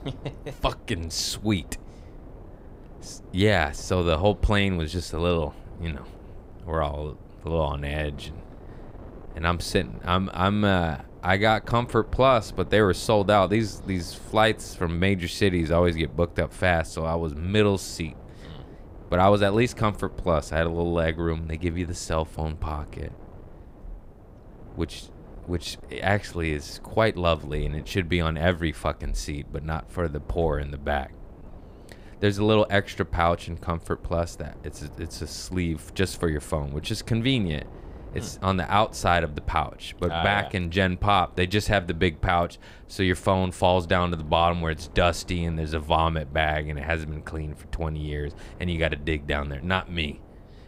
fucking sweet S- yeah so the whole plane was just a little you know we're all a little on edge and and i'm sitting i'm i'm uh, i got comfort plus but they were sold out these these flights from major cities always get booked up fast so i was middle seat but i was at least comfort plus i had a little leg room and they give you the cell phone pocket which which actually is quite lovely and it should be on every fucking seat but not for the poor in the back there's a little extra pouch in comfort plus that it's a, it's a sleeve just for your phone which is convenient it's on the outside of the pouch. But ah, back yeah. in Gen Pop, they just have the big pouch so your phone falls down to the bottom where it's dusty and there's a vomit bag and it hasn't been cleaned for 20 years and you got to dig down there. Not me.